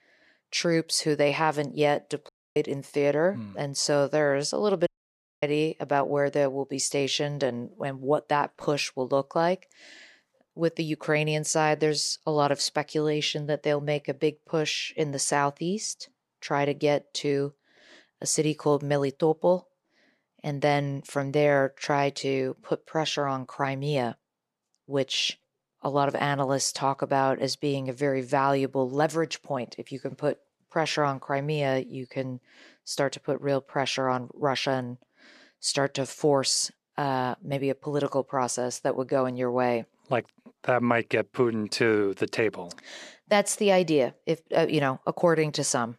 troops who they haven't yet deployed in theater. Mm. And so there's a little bit anxiety about where they will be stationed and, and what that push will look like. With the Ukrainian side, there's a lot of speculation that they'll make a big push in the southeast, try to get to a city called Melitopol. And then from there, try to put pressure on Crimea, which a lot of analysts talk about as being a very valuable leverage point. If you can put pressure on Crimea, you can start to put real pressure on Russia and start to force uh, maybe a political process that would go in your way. Like that might get Putin to the table. That's the idea, if uh, you know, according to some.